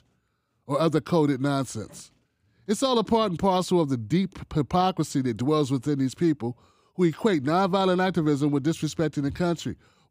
or other coded nonsense it's all a part and parcel of the deep hypocrisy that dwells within these people who equate nonviolent activism with disrespecting the country